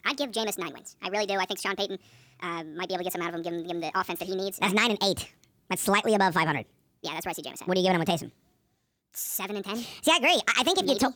I'd give Jameis nine wins. I really do. I think Sean Payton uh, might be able to get some out of him, give him, give him the offense that he needs. That's nine. nine and eight. That's slightly above 500. Yeah, that's where I see Jameis at. What are you giving him with Taysom? Seven and ten. See, I agree. I, I think if Maybe. you